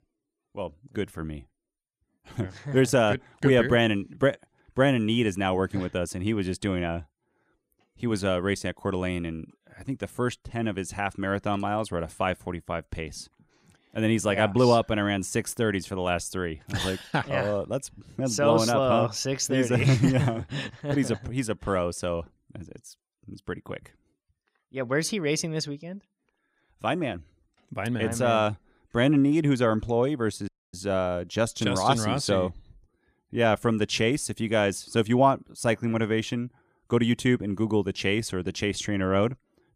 Well, good for me. There's uh, good, good we have beer. Brandon, Br- Brandon Need is now working with us and he was just doing a, he was uh, racing at Coeur d'Alene and I think the first 10 of his half marathon miles were at a 545 pace. And then he's yes. like, I blew up and I ran 630s for the last three. I was like, oh, that's blowing up. 630. But he's a, he's a pro. So it's, it's pretty quick. Yeah, where's he racing this weekend? Vine man, Vine man. It's Fine man. uh Brandon Need, who's our employee, versus uh, Justin, Justin Rossi. Rossi. So, yeah, from the Chase. If you guys, so if you want cycling motivation, go to YouTube and Google the Chase or the Chase Trainer Road.